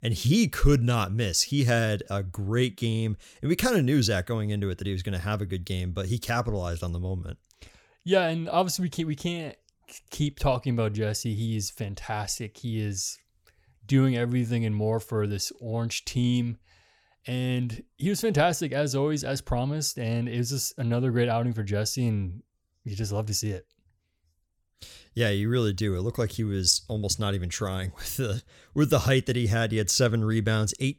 And he could not miss. He had a great game. And we kind of knew Zach going into it that he was going to have a good game, but he capitalized on the moment. Yeah, and obviously we can't we can't keep talking about Jesse. He is fantastic. He is doing everything and more for this orange team. And he was fantastic as always, as promised. And it was just another great outing for Jesse. And you just love to see it. Yeah, you really do. It looked like he was almost not even trying with the with the height that he had. He had seven rebounds,